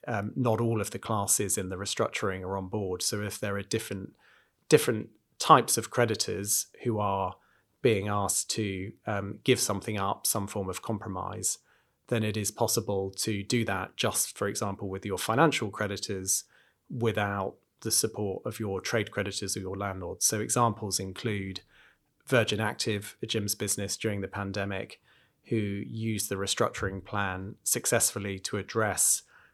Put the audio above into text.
um, not all of the classes in the restructuring are on board. So if there are different different types of creditors who are being asked to um, give something up, some form of compromise, then it is possible to do that just, for example, with your financial creditors without the support of your trade creditors or your landlords. So examples include. Virgin Active, a gym's business during the pandemic, who used the restructuring plan successfully to address